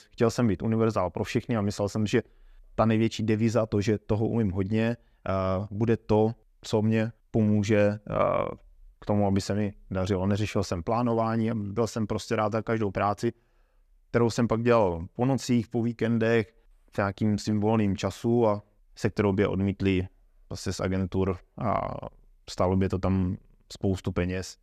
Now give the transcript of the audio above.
chtěl jsem být univerzál pro všechny a myslel jsem, že ta největší deviza, to, že toho umím hodně, bude to, co mě pomůže k tomu, aby se mi dařilo. Neřešil jsem plánování, byl jsem prostě rád za každou práci, kterou jsem pak dělal po nocích, po víkendech, v nějakým symbolním času a se kterou by odmítli vlastně z agentur a stalo by to tam spoustu peněz.